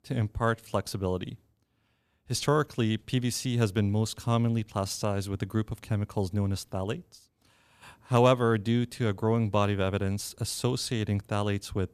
to impart flexibility. Historically, PVC has been most commonly plasticized with a group of chemicals known as phthalates. However, due to a growing body of evidence associating phthalates with